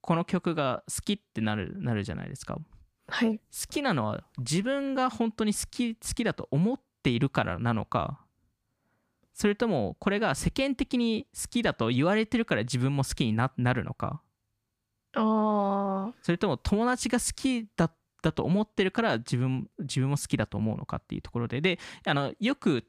この曲が好きってなる,なるじゃないですか、はい、好きなのは自分が本当に好き,好きだと思っているからなのかそれともこれが世間的に好きだと言われてるから自分も好きにな,なるのかーそれとも友達が好きだ,だと思っているから自分,自分も好きだと思うのかっていうところで,であのよく